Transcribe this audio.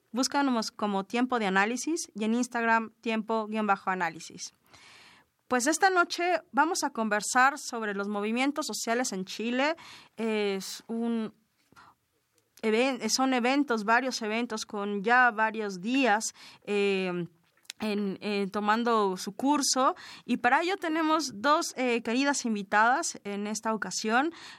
búscanos como tiempo de análisis y en Instagram, tiempo-bajo análisis. Pues esta noche vamos a conversar sobre los movimientos sociales en Chile. Es un son eventos, varios eventos con ya varios días. en, eh, tomando su curso. Y para ello tenemos dos eh, queridas invitadas en esta ocasión.